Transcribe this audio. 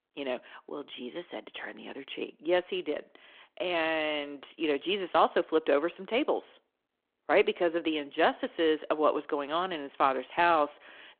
you know well jesus said to turn the other cheek yes he did and you know jesus also flipped over some tables Right? because of the injustices of what was going on in his father's house